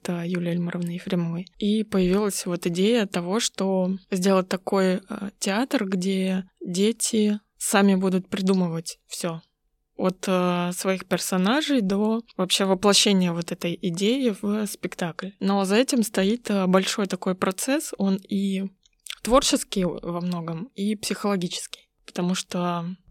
Юлии Эльмаровны Ефремовой. И появилась вот идея того, что сделать такой а, театр, где дети сами будут придумывать все от э, своих персонажей до вообще воплощения вот этой идеи в спектакль. Но за этим стоит большой такой процесс он и творческий во многом и психологический. Потому что